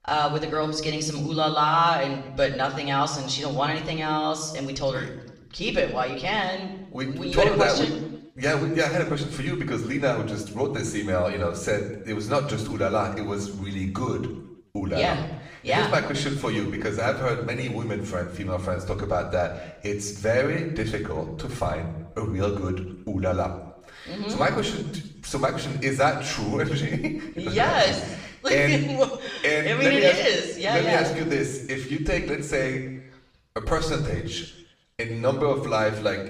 uh, with a girl who's getting some ooh la la and but nothing else and she don't want anything else and we told her keep it while you can." We, we you told you had a her question? that. We- yeah, we, yeah, I had a question for you because Lina, who just wrote this email, you know, said it was not just ulala; it was really good ulala. Yeah. yeah. Here's my question for you because I've heard many women friends, female friends, talk about that. It's very difficult to find a real good ulala. Mm-hmm. So my question, so my question is that true? Angie? you know yes. And let me ask you this: if you take, let's say, a percentage in number of life like